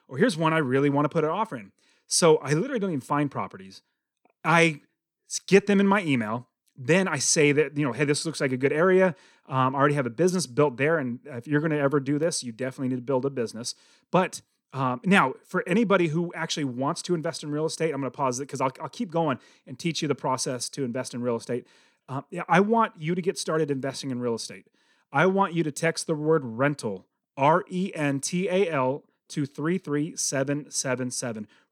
or here's one i really want to put an offer in so i literally don't even find properties i get them in my email then i say that you know hey this looks like a good area um, i already have a business built there and if you're going to ever do this you definitely need to build a business but um, now, for anybody who actually wants to invest in real estate, I'm going to pause it because I'll, I'll keep going and teach you the process to invest in real estate. Uh, yeah, I want you to get started investing in real estate. I want you to text the word rental, R E N T A L, to 33777.